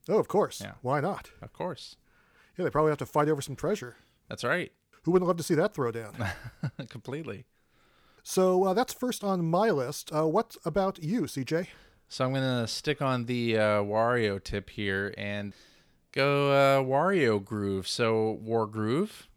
Oh, of course. Yeah. Why not? Of course. Yeah, they probably have to fight over some treasure. That's right. Who wouldn't love to see that throw down? Completely so uh, that's first on my list uh, what about you cj so i'm gonna stick on the uh, wario tip here and go uh, wario groove so war groove